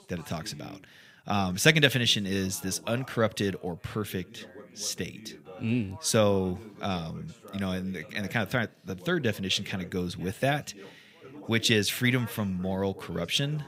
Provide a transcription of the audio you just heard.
that it talks about. Um, second definition is this uncorrupted or perfect state. Mm. So, um, you know, and the, and the kind of threat, the third definition kind of goes with that, which is freedom from moral corruption,